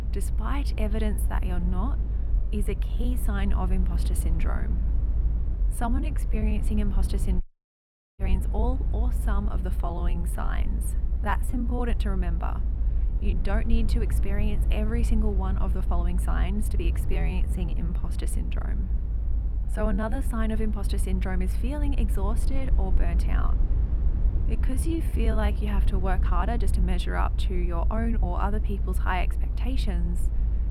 despite evidence that you're not, is a key sign of imposter syndrome. Someone experiencing imposter syndrome experience all or some of the following signs. That's important to remember. You don't need to experience every single one of the following signs to be experiencing imposter syndrome. So, another sign of imposter syndrome is feeling exhausted or burnt out. Because you feel like you have to work harder just to measure up to your own or other people's high expectations,